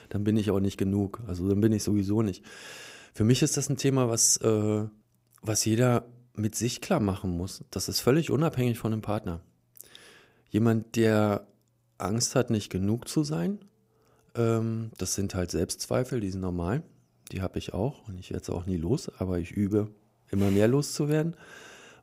dann bin ich auch nicht genug. Also dann bin ich sowieso nicht. Für mich ist das ein Thema, was, äh, was jeder mit sich klar machen muss. Das ist völlig unabhängig von dem Partner. Jemand, der Angst hat, nicht genug zu sein, ähm, das sind halt Selbstzweifel, die sind normal. Die habe ich auch und ich werde es auch nie los, aber ich übe immer mehr loszuwerden